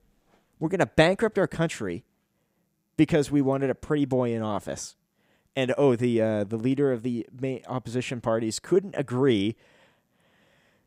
We're gonna bankrupt our country because we wanted a pretty boy in office, and oh, the uh, the leader of the main opposition parties couldn't agree.